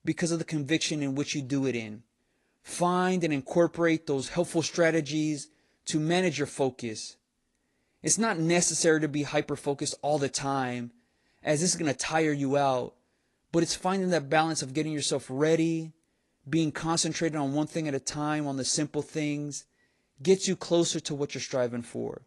because of the conviction in which you do it in. Find and incorporate those helpful strategies to manage your focus. It's not necessary to be hyper focused all the time, as this is gonna tire you out, but it's finding that balance of getting yourself ready, being concentrated on one thing at a time, on the simple things, gets you closer to what you're striving for.